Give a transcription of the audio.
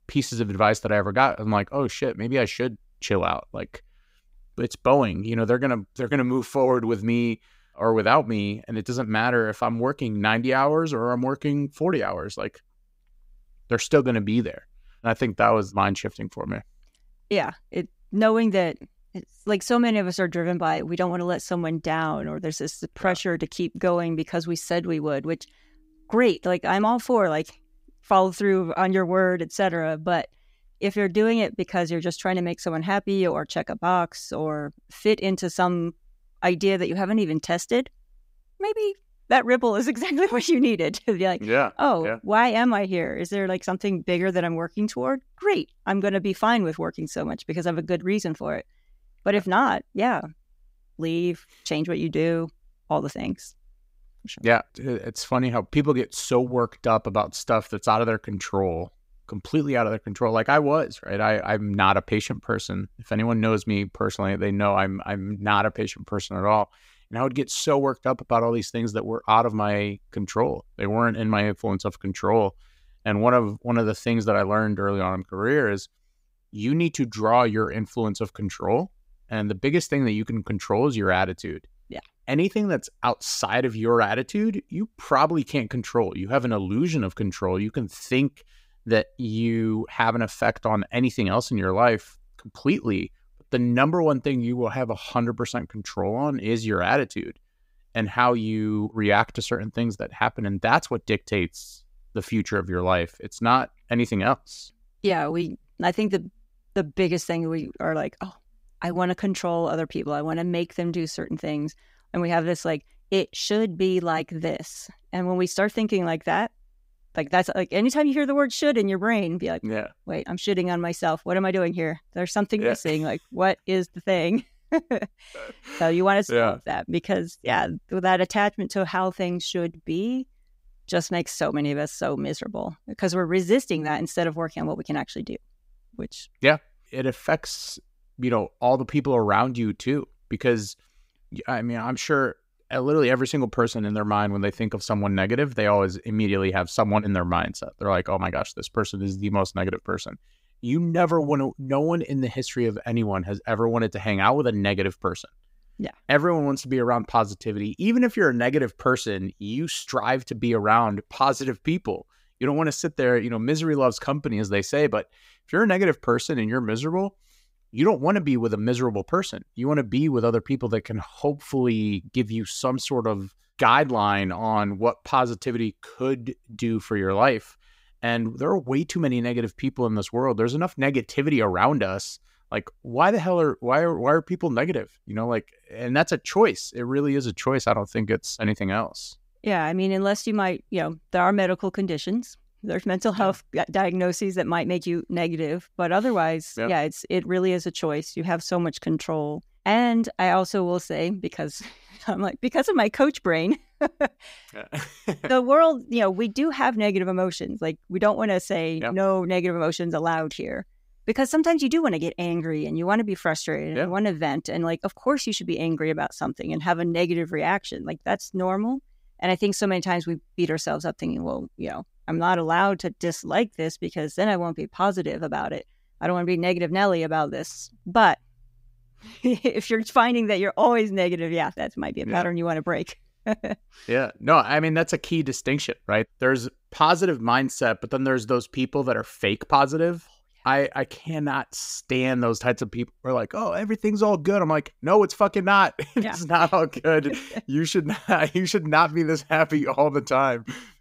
pieces of advice that i ever got i'm like oh shit maybe i should chill out like it's boeing you know they're gonna they're gonna move forward with me or without me and it doesn't matter if i'm working 90 hours or i'm working 40 hours like they're still going to be there. And i think that was mind shifting for me. Yeah, it knowing that it's like so many of us are driven by it. we don't want to let someone down or there's this pressure yeah. to keep going because we said we would, which great, like i'm all for like follow through on your word, etc., but if you're doing it because you're just trying to make someone happy or check a box or fit into some idea that you haven't even tested maybe that ripple is exactly what you needed to be like yeah oh yeah. why am i here is there like something bigger that i'm working toward great i'm going to be fine with working so much because i have a good reason for it but if not yeah leave change what you do all the things for sure. yeah it's funny how people get so worked up about stuff that's out of their control Completely out of their control, like I was. Right, I, I'm not a patient person. If anyone knows me personally, they know I'm I'm not a patient person at all. And I would get so worked up about all these things that were out of my control. They weren't in my influence of control. And one of one of the things that I learned early on in my career is you need to draw your influence of control. And the biggest thing that you can control is your attitude. Yeah, anything that's outside of your attitude, you probably can't control. You have an illusion of control. You can think that you have an effect on anything else in your life completely but the number one thing you will have 100% control on is your attitude and how you react to certain things that happen and that's what dictates the future of your life it's not anything else yeah we i think the the biggest thing we are like oh i want to control other people i want to make them do certain things and we have this like it should be like this and when we start thinking like that like that's like anytime you hear the word should in your brain, be like, Yeah, wait, I'm shitting on myself. What am I doing here? There's something yeah. missing. Like, what is the thing? so you want to solve yeah. that because yeah, that attachment to how things should be just makes so many of us so miserable because we're resisting that instead of working on what we can actually do. Which Yeah. It affects, you know, all the people around you too. Because I mean, I'm sure Literally, every single person in their mind, when they think of someone negative, they always immediately have someone in their mindset. They're like, oh my gosh, this person is the most negative person. You never want to, no one in the history of anyone has ever wanted to hang out with a negative person. Yeah. Everyone wants to be around positivity. Even if you're a negative person, you strive to be around positive people. You don't want to sit there, you know, misery loves company, as they say. But if you're a negative person and you're miserable, you don't want to be with a miserable person you want to be with other people that can hopefully give you some sort of guideline on what positivity could do for your life and there are way too many negative people in this world there's enough negativity around us like why the hell are why are why are people negative you know like and that's a choice it really is a choice i don't think it's anything else yeah i mean unless you might you know there are medical conditions there's mental health yeah. diagnoses that might make you negative, but otherwise yeah. yeah it's it really is a choice you have so much control and I also will say because I'm like because of my coach brain the world you know we do have negative emotions like we don't want to say yeah. no negative emotions allowed here because sometimes you do want to get angry and you want to be frustrated want one event and like of course you should be angry about something and have a negative reaction like that's normal and I think so many times we beat ourselves up thinking well, you know I'm not allowed to dislike this because then I won't be positive about it. I don't want to be negative Nelly about this. But if you're finding that you're always negative, yeah, that might be a yeah. pattern you want to break. yeah. No, I mean that's a key distinction, right? There's positive mindset, but then there's those people that are fake positive. Yeah. I, I cannot stand those types of people who are like, oh, everything's all good. I'm like, no, it's fucking not. it's yeah. not all good. you should not you should not be this happy all the time